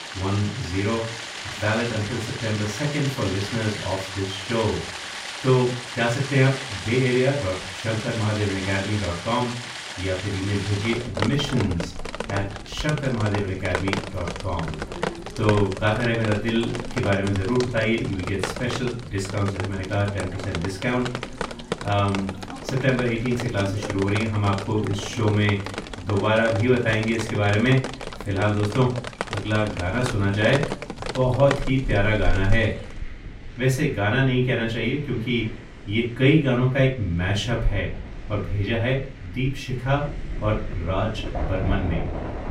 one zero it's valid until September second for listeners of this show तो जा सकते हैं आप बे area dot Shankar Mahadevan academy dot com या फिर ई मेल भेजिए admissions eight Shankar Mahadevan academy dot com तो गाता रहे मेरा दिल के बारे में ज़रूर बताइए you will get special discount जैसे मैंने कहा ten percent discount September eighteen से क्लासेस शुरू हो रही हैं हम आपको इस शो में दोबारा भी बताएंगे इसके बारे में फ़िलहाल दोस्तों अगला गाना सुना जाए बहुत ही प्यारा गाना है वैसे गाना नहीं कहना चाहिए क्योंकि ये कई गानों का एक मैशअप है और भेजा है दीप शिखा और राज बर्मन ने